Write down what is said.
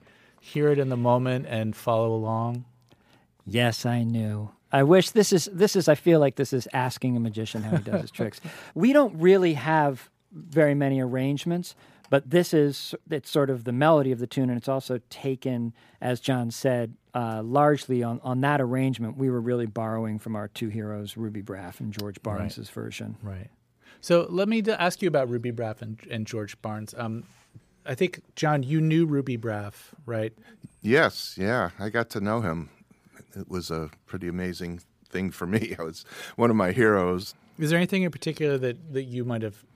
hear it in the moment and follow along. Yes, I knew I wish this is, this is, I feel like this is asking a magician how he does his tricks. We don't really have very many arrangements, but this is, it's sort of the melody of the tune. And it's also taken as John said, uh, largely on, on that arrangement, we were really borrowing from our two heroes, Ruby Braff and George Barnes's right. version. Right. So let me d- ask you about Ruby Braff and, and George Barnes. Um, I think John, you knew Ruby Braff, right? yes, yeah, I got to know him. It was a pretty amazing thing for me. I was one of my heroes. Is there anything in particular that, that you might have